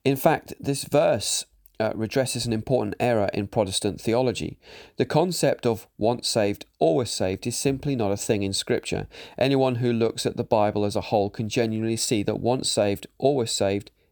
In fact, this verse uh, redresses an important error in Protestant theology. The concept of once saved, always saved is simply not a thing in Scripture. Anyone who looks at the Bible as a whole can genuinely see that once saved, always saved